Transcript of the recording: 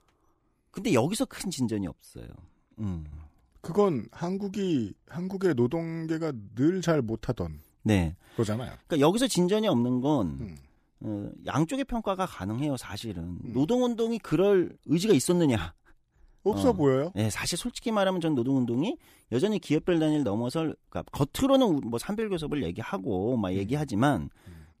근데 여기서 큰 진전이 없어요. 음, 그건 한국이, 한국의 노동계가 늘잘 못하던. 네. 그러잖아요. 그러니까 여기서 진전이 없는 건, 음. 어, 양쪽의 평가가 가능해요, 사실은. 음. 노동운동이 그럴 의지가 있었느냐. 없어 어. 보여요? 네, 사실 솔직히 말하면 전 노동운동이 여전히 기업별 단위를 넘어서, 그니까 겉으로는 뭐 산별교섭을 얘기하고, 음. 막 얘기하지만, 음.